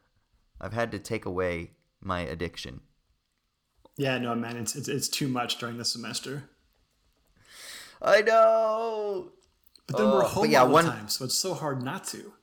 I've had to take away my addiction. Yeah, no, man, it's, it's, it's too much during the semester. I know! But then uh, we're home yeah, all one, the time, so it's so hard not to